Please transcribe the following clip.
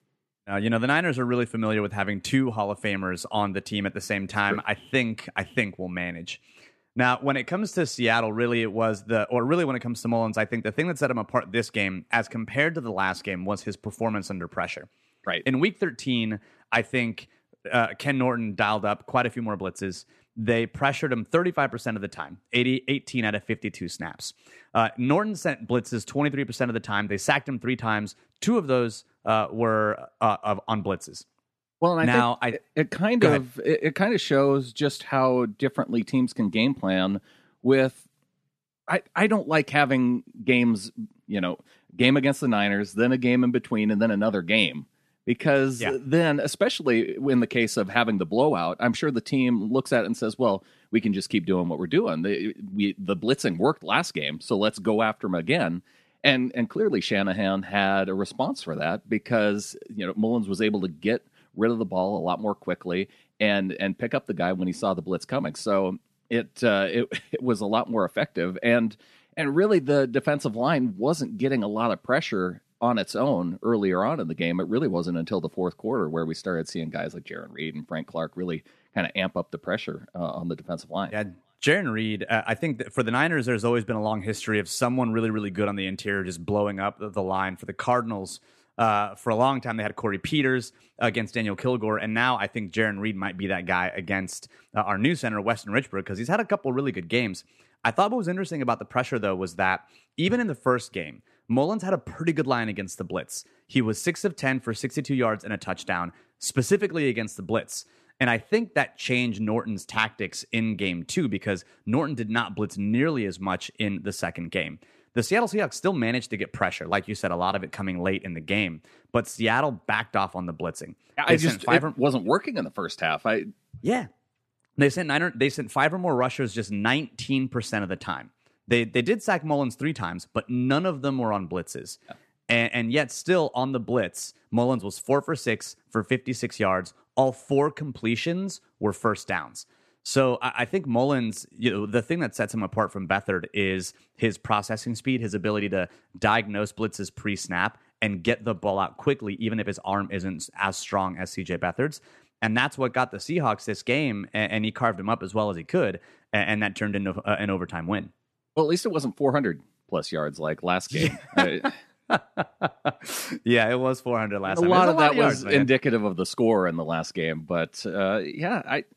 Uh, you know, the Niners are really familiar with having two Hall of Famers on the team at the same time. Right. I think I think we'll manage now when it comes to Seattle. Really, it was the or really when it comes to Mullins. I think the thing that set him apart this game as compared to the last game was his performance under pressure. Right. In week 13, I think uh, Ken Norton dialed up quite a few more blitzes they pressured him 35% of the time 80, 18 out of 52 snaps uh, norton sent blitzes 23% of the time they sacked him three times two of those uh, were uh, on blitzes well and I now think I, it kind of it, it kind of shows just how differently teams can game plan with I, I don't like having games you know game against the niners then a game in between and then another game because yeah. then, especially in the case of having the blowout, I'm sure the team looks at it and says, "Well, we can just keep doing what we're doing. The, we, the blitzing worked last game, so let's go after him again." And and clearly Shanahan had a response for that because you know Mullins was able to get rid of the ball a lot more quickly and and pick up the guy when he saw the blitz coming. So it uh, it it was a lot more effective and and really the defensive line wasn't getting a lot of pressure. On its own earlier on in the game, it really wasn't until the fourth quarter where we started seeing guys like Jaron Reed and Frank Clark really kind of amp up the pressure uh, on the defensive line. Yeah, Jaron Reed, uh, I think that for the Niners, there's always been a long history of someone really, really good on the interior just blowing up the, the line for the Cardinals. Uh, for a long time, they had Corey Peters against Daniel Kilgore, and now I think Jaron Reed might be that guy against uh, our new center, Weston Richburg, because he's had a couple really good games. I thought what was interesting about the pressure, though, was that even in the first game, Mullins had a pretty good line against the Blitz. He was six of ten for 62 yards and a touchdown, specifically against the Blitz. And I think that changed Norton's tactics in game two because Norton did not blitz nearly as much in the second game. The Seattle Seahawks still managed to get pressure. Like you said, a lot of it coming late in the game, but Seattle backed off on the blitzing. They I just sent five it or, wasn't working in the first half. I Yeah. They sent nine or, they sent five or more rushers just nineteen percent of the time. They, they did sack Mullins three times, but none of them were on blitzes. Yeah. And, and yet still on the blitz, Mullins was four for six for 56 yards. All four completions were first downs. So I, I think Mullins, you know, the thing that sets him apart from Beathard is his processing speed, his ability to diagnose blitzes pre-snap and get the ball out quickly, even if his arm isn't as strong as C.J. Beathard's. And that's what got the Seahawks this game. And, and he carved him up as well as he could. And, and that turned into an, uh, an overtime win. Well, at least it wasn't 400 plus yards like last game. Yeah, yeah it was 400 last. A, time. Lot was a lot of that was yards, indicative man. of the score in the last game. But uh, yeah, I,